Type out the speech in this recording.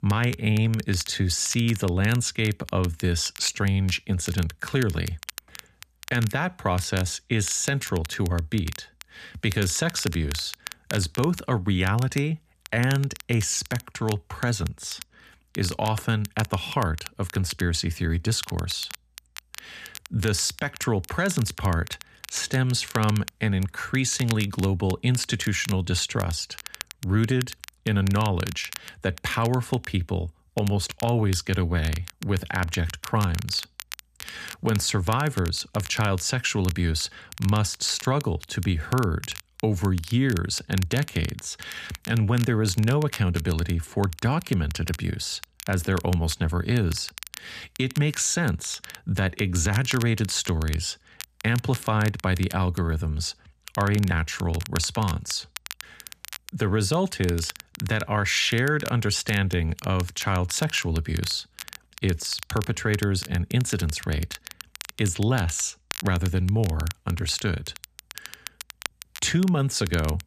my aim is to see the landscape of this strange incident clearly. And that process is central to our beat, because sex abuse, as both a reality and a spectral presence, is often at the heart of conspiracy theory discourse. The spectral presence part stems from an increasingly global institutional distrust rooted in a knowledge that powerful people almost always get away with abject crimes. When survivors of child sexual abuse must struggle to be heard over years and decades, and when there is no accountability for documented abuse, as there almost never is, it makes sense that exaggerated stories amplified by the algorithms are a natural response. The result is. That our shared understanding of child sexual abuse, its perpetrators and incidence rate, is less rather than more understood. Two months ago,